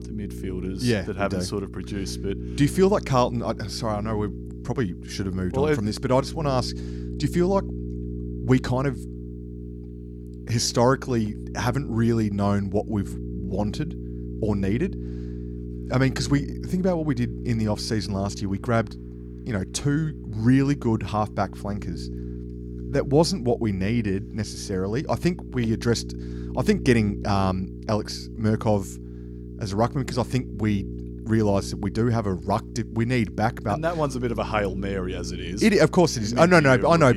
midfielders yeah, that indeed. haven't sort of produced. But do you feel like Carlton? I, sorry, I know we probably should have moved well, on it, from this, but I just want to ask: Do you feel like we kind of historically haven't really known what we've wanted or needed i mean because we think about what we did in the off-season last year we grabbed you know two really good half-back flankers that wasn't what we needed necessarily i think we addressed i think getting um alex Murkov as a ruckman because i think we Realise that we do have a ruck. Di- we need backup. And that one's a bit of a hail mary, as it is. It is of course it is. Oh, no, no, but, I know. But,